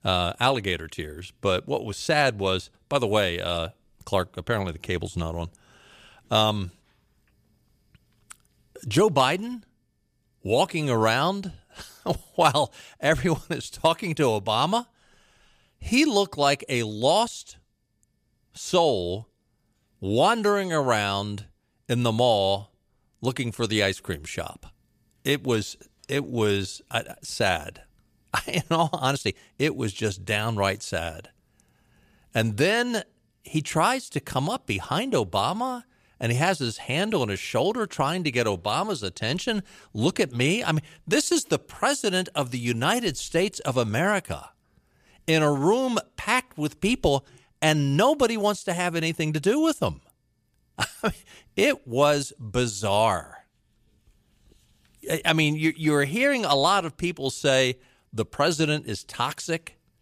uh, alligator tears, but what was sad was, by the way, uh, Clark, apparently the cable's not on. Um, Joe Biden walking around while everyone is talking to Obama, he looked like a lost soul wandering around in the mall looking for the ice cream shop it was it was uh, sad I, in all honesty it was just downright sad and then he tries to come up behind obama and he has his hand on his shoulder trying to get obama's attention look at me i mean this is the president of the united states of america in a room packed with people and nobody wants to have anything to do with him I mean, it was bizarre. I mean, you're hearing a lot of people say the president is toxic.